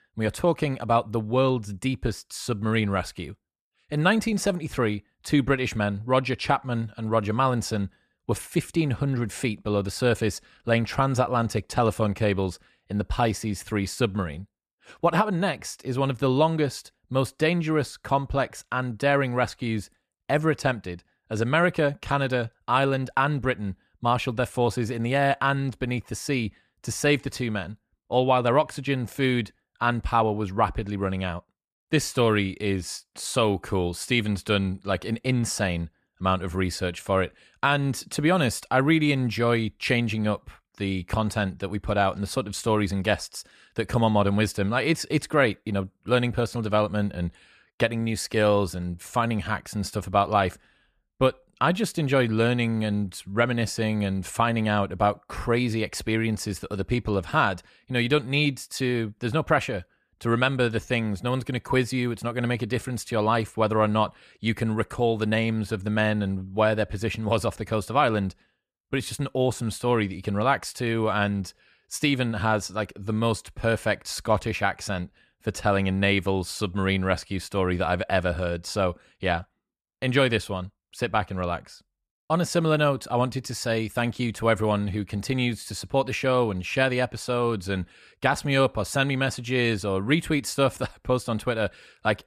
we are talking about the world's deepest submarine rescue in 1973 two british men roger chapman and roger mallinson were 1500 feet below the surface laying transatlantic telephone cables in the pisces iii submarine what happened next is one of the longest most dangerous complex and daring rescues ever attempted as America, Canada, Ireland and Britain marshalled their forces in the air and beneath the sea to save the two men, all while their oxygen, food, and power was rapidly running out. This story is so cool. Stephen's done like an insane amount of research for it. And to be honest, I really enjoy changing up the content that we put out and the sort of stories and guests that come on Modern Wisdom. Like it's it's great, you know, learning personal development and Getting new skills and finding hacks and stuff about life. But I just enjoy learning and reminiscing and finding out about crazy experiences that other people have had. You know, you don't need to, there's no pressure to remember the things. No one's going to quiz you. It's not going to make a difference to your life whether or not you can recall the names of the men and where their position was off the coast of Ireland. But it's just an awesome story that you can relax to. And Stephen has like the most perfect Scottish accent. For telling a naval submarine rescue story that I've ever heard. So yeah. Enjoy this one. Sit back and relax. On a similar note, I wanted to say thank you to everyone who continues to support the show and share the episodes and gas me up or send me messages or retweet stuff that I post on Twitter. Like